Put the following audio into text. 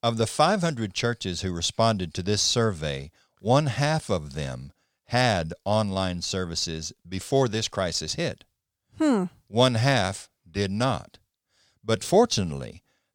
Of the 500 churches who responded to this survey, one half of them. Had online services before this crisis hit. Hmm. One half did not. But fortunately,